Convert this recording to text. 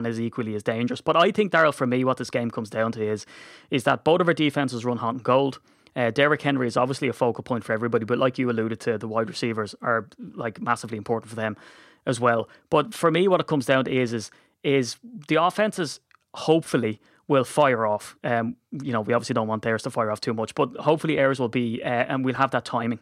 is equally as dangerous but I think Daryl for me what this game comes down to is is that both of our defenses run hot and gold. Uh, Derrick Henry is obviously a focal point for everybody, but like you alluded to, the wide receivers are like massively important for them as well. But for me, what it comes down to is is is the offences hopefully will fire off. Um, you know, we obviously don't want theirs to fire off too much, but hopefully errors will be uh, and we'll have that